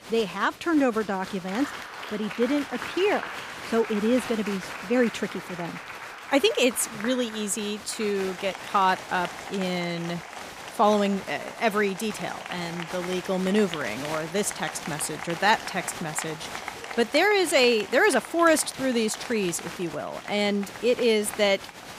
they have turned over documents, but he didn't appear. So it is going to be very tricky for them. I think it's really easy to get caught up in following every detail and the legal maneuvering, or this text message or that text message, but there is a there is a forest through these trees, if you will, and it is that